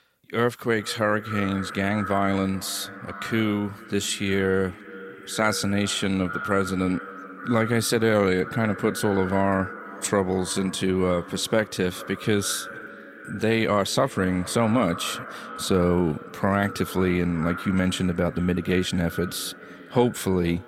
Earthquakes, hurricanes, gang violence, a coup this year, assassination of the president. Like I said earlier, it kind of puts all of our troubles into uh, perspective because they are suffering so much. So, proactively, and like you mentioned about the mitigation efforts, hopefully